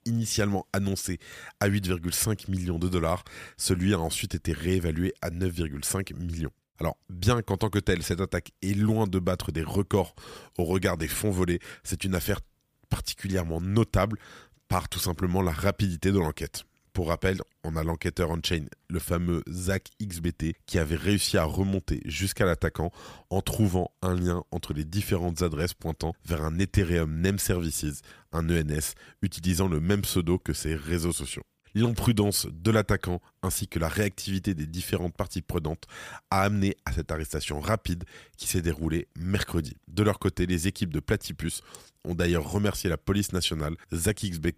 initialement annoncée à 8,5 millions de dollars. Celui a ensuite été réévalué à 9,5 millions. Alors, bien qu'en tant que tel, cette attaque est loin de battre des records au regard des fonds volés. C'est une affaire particulièrement notable par tout simplement la rapidité de l'enquête. Pour rappel, on a l'enquêteur on-chain, le fameux Zach XBT, qui avait réussi à remonter jusqu'à l'attaquant en trouvant un lien entre les différentes adresses pointant vers un Ethereum Name Services, un ENS, utilisant le même pseudo que ses réseaux sociaux. L'imprudence de l'attaquant ainsi que la réactivité des différentes parties prenantes, a amené à cette arrestation rapide qui s'est déroulée mercredi. De leur côté, les équipes de Platypus ont d'ailleurs remercié la police nationale,